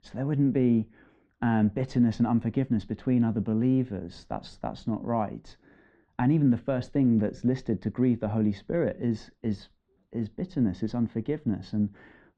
so there wouldn't be um, bitterness and unforgiveness between other believers. That's that's not right, and even the first thing that's listed to grieve the Holy Spirit is is is bitterness, is unforgiveness, and